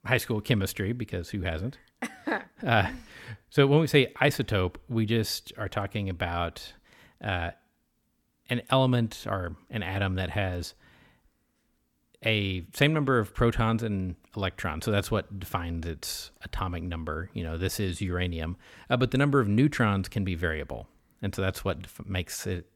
high school chemistry, because who hasn't? uh, so when we say isotope, we just are talking about. Uh, an element or an atom that has a same number of protons and electrons. So that's what defines its atomic number. You know, this is uranium, uh, but the number of neutrons can be variable. And so that's what def- makes it